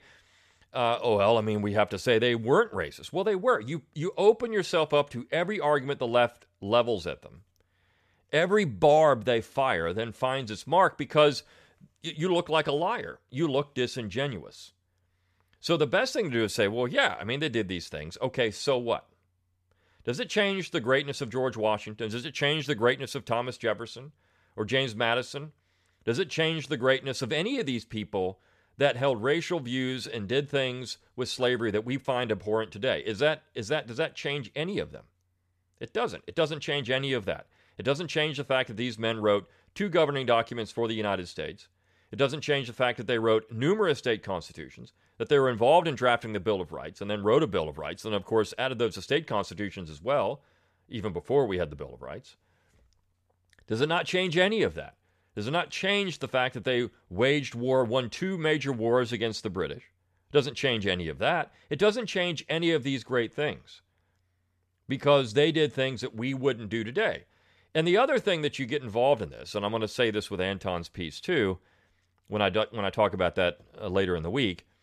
Uh, oh well, I mean, we have to say they weren't racist. Well, they were. You you open yourself up to every argument the left levels at them, every barb they fire, then finds its mark because y- you look like a liar. You look disingenuous. So the best thing to do is say, well, yeah, I mean, they did these things. Okay, so what? Does it change the greatness of George Washington? Does it change the greatness of Thomas Jefferson or James Madison? Does it change the greatness of any of these people? That held racial views and did things with slavery that we find abhorrent today. Is that is that does that change any of them? It doesn't. It doesn't change any of that. It doesn't change the fact that these men wrote two governing documents for the United States. It doesn't change the fact that they wrote numerous state constitutions, that they were involved in drafting the Bill of Rights, and then wrote a Bill of Rights, and of course added those to state constitutions as well, even before we had the Bill of Rights. Does it not change any of that? Does it not change the fact that they waged war, won two major wars against the British? It Doesn't change any of that. It doesn't change any of these great things, because they did things that we wouldn't do today. And the other thing that you get involved in this, and I'm going to say this with Anton's piece too, when I when I talk about that later in the week,